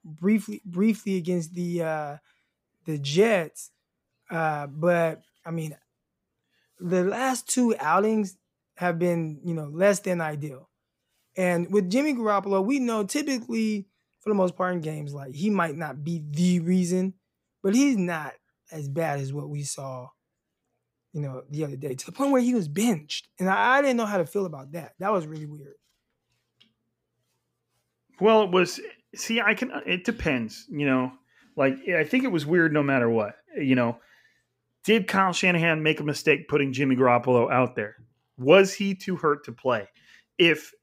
briefly, briefly against the uh, the Jets, uh, but I mean, the last two outings have been, you know, less than ideal. And with Jimmy Garoppolo, we know typically for the most part in games like he might not be the reason, but he's not as bad as what we saw. You know, the other day to the point where he was benched. And I, I didn't know how to feel about that. That was really weird. Well, it was, see, I can, it depends. You know, like, I think it was weird no matter what. You know, did Kyle Shanahan make a mistake putting Jimmy Garoppolo out there? Was he too hurt to play? If